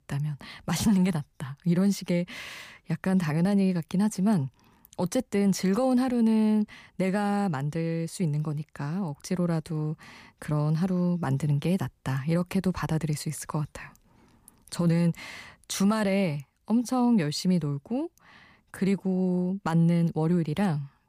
맛있는 게 낫다 이런 식의 약간 당연한 얘기 같긴 하지만 어쨌든 즐거운 하루는 내가 만들 수 있는 거니까 억지로라도 그런 하루 만드는 게 낫다 이렇게도 받아들일 수 있을 것 같아요 저는 주말에 엄청 열심히 놀고 그리고 맞는 월요일이랑